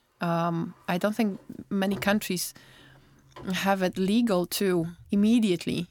um, I don't think many countries have it legal to immediately